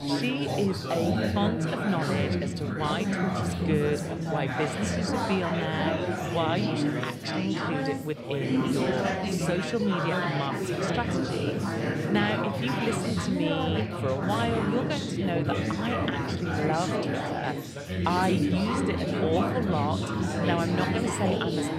she is a font of knowledge as to why Twitter's good, why businesses should be on there, why you should actually include it within your social media and marketing strategy. Now, if you've listened to me for a while, you're going to know that I actually love Twitter. I used it an awful lot. Now, I'm not going to say I'm as